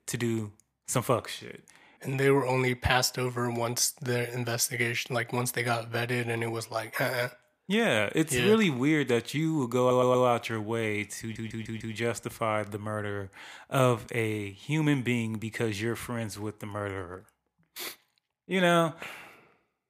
to do some fuck shit. And they were only passed over once their investigation, like once they got vetted, and it was like, uh-uh. yeah, it's yeah. really weird that you would go out your way to justify the murder of a human being because you're friends with the murderer. You know,